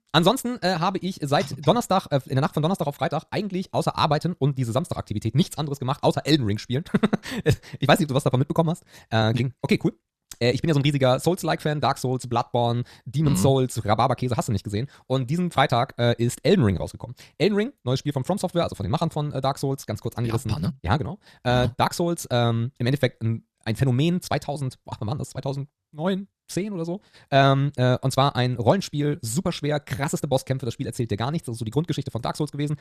Ansonsten äh, habe ich seit Donnerstag, äh, in der Nacht von Donnerstag auf Freitag, eigentlich außer Arbeiten und diese Samstagaktivität nichts anderes gemacht, außer Elden Ring spielen. ich weiß nicht, ob du was davon mitbekommen hast. Äh, ging, okay, cool. Äh, ich bin ja so ein riesiger Souls-like-Fan. Dark Souls, Bloodborne, Demon mm. Souls, Rhabarber Käse hast du nicht gesehen. Und diesen Freitag äh, ist Elden Ring rausgekommen. Elden Ring, neues Spiel von From Software, also von den Machern von äh, Dark Souls, ganz kurz angerissen. Ja, ne? ja, genau. Äh, ja. Dark Souls, ähm, im Endeffekt ein, ein Phänomen. 2000, ach, wann waren das? 2009, 10 oder so. Ähm, äh, und zwar ein Rollenspiel, superschwer, krasseste Bosskämpfe. Das Spiel erzählt dir gar nichts. Das ist so die Grundgeschichte von Dark Souls gewesen.